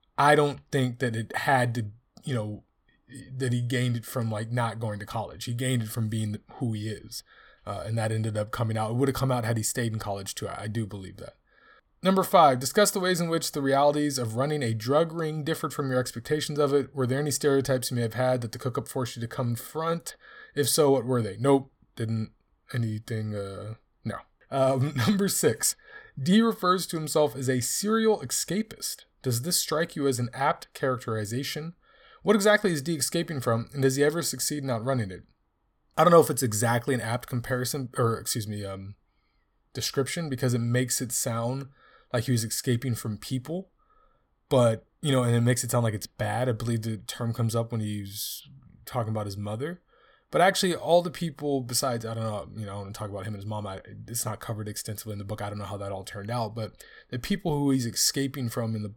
I don't think that it had to you know that he gained it from like not going to college he gained it from being who he is uh, and that ended up coming out it would have come out had he stayed in college too i do believe that number five discuss the ways in which the realities of running a drug ring differed from your expectations of it were there any stereotypes you may have had that the cookup forced you to confront if so what were they nope didn't anything uh, no um, number six d refers to himself as a serial escapist does this strike you as an apt characterization what exactly is dee escaping from, and does he ever succeed in outrunning it? I don't know if it's exactly an apt comparison, or excuse me, um, description, because it makes it sound like he was escaping from people, but you know, and it makes it sound like it's bad. I believe the term comes up when he's talking about his mother, but actually, all the people besides I don't know, you know, I to talk about him and his mom. It's not covered extensively in the book. I don't know how that all turned out, but the people who he's escaping from in the